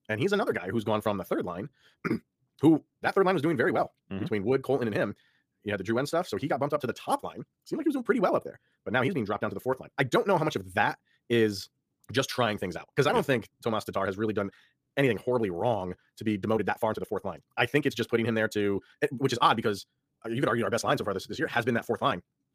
And he's another guy who's gone from the third line, who that third line was doing very well mm-hmm. between Wood, Colton, and him. He had the Drew N stuff. So he got bumped up to the top line. Seemed like he was doing pretty well up there. But now he's being dropped down to the fourth line. I don't know how much of that is just trying things out. Cause I don't yeah. think Tomas Tatar has really done anything horribly wrong to be demoted that far into the fourth line. I think it's just putting him there to, which is odd because you could argue our best line so far this, this year has been that fourth line